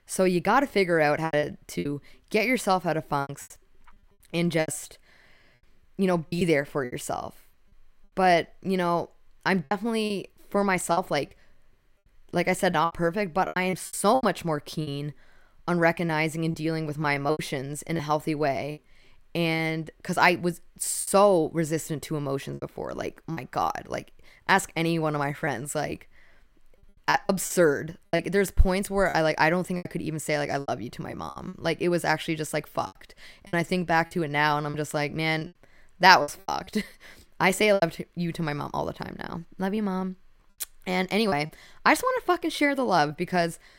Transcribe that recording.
So, you gotta figure out how to, to get yourself out of funks and just, you know, be there for yourself. But, you know, I'm definitely for myself, like, like I said, not perfect, but I am so much more keen on recognizing and dealing with my emotions in a healthy way and cuz i was so resistant to emotions before like my god like ask any one of my friends like absurd like there's points where i like i don't think i could even say like i love you to my mom like it was actually just like fucked and i think back to it now and i'm just like man that was fucked i say i love to, you to my mom all the time now love you mom and anyway i just want to fucking share the love because